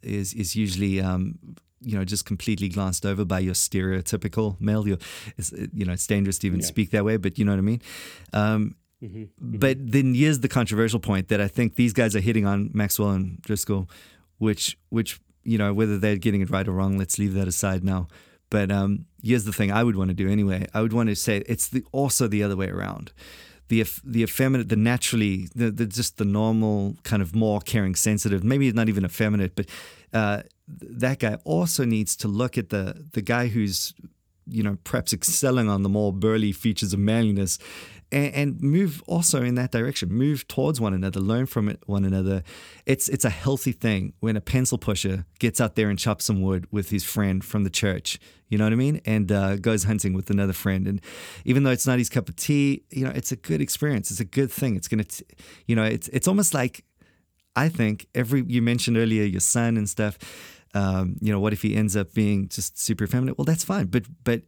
is is usually um you know just completely glanced over by your stereotypical male your, it's, you know it's dangerous to even yeah. speak that way but you know what i mean um, mm-hmm. but then here's the controversial point that i think these guys are hitting on maxwell and driscoll which which you know whether they're getting it right or wrong let's leave that aside now but um, here's the thing i would want to do anyway i would want to say it's the also the other way around the eff- the effeminate the naturally the, the just the normal kind of more caring sensitive maybe not even effeminate but uh, that guy also needs to look at the the guy who's you know perhaps excelling on the more burly features of manliness. And move also in that direction. Move towards one another. Learn from one another. It's it's a healthy thing when a pencil pusher gets out there and chops some wood with his friend from the church. You know what I mean? And uh, goes hunting with another friend. And even though it's not his cup of tea, you know, it's a good experience. It's a good thing. It's gonna, t- you know, it's it's almost like I think every you mentioned earlier your son and stuff. Um, you know, what if he ends up being just super feminine? Well, that's fine, but but